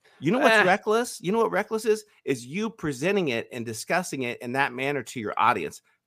you know ah. what's reckless you know what reckless is is you presenting it and discussing it in that manner to your audience